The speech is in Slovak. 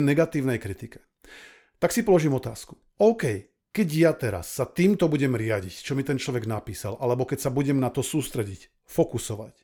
negatívnej kritike, tak si položím otázku. OK, keď ja teraz sa týmto budem riadiť, čo mi ten človek napísal, alebo keď sa budem na to sústrediť, fokusovať,